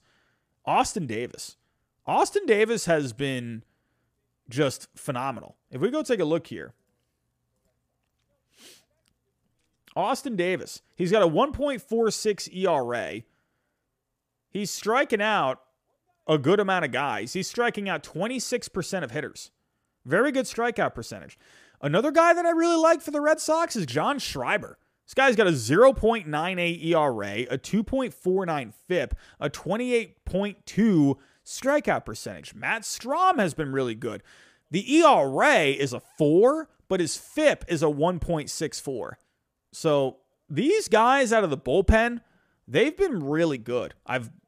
Austin Davis. Austin Davis has been just phenomenal. If we go take a look here. Austin Davis, he's got a 1.46 ERA. He's striking out a good amount of guys. He's striking out 26% of hitters. Very good strikeout percentage. Another guy that I really like for the Red Sox is John Schreiber. This guy's got a 0.98 ERA, a 2.49 FIP, a 28.2 strikeout percentage matt strom has been really good the err is a four but his fip is a 1.64 so these guys out of the bullpen they've been really good